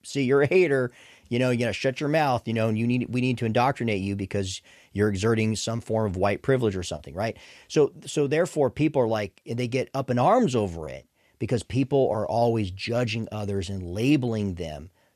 see, you're a hater. You know, you're gonna shut your mouth. You know, and you need we need to indoctrinate you because you're exerting some form of white privilege or something." Right. So, so therefore, people are like they get up in arms over it because people are always judging others and labeling them.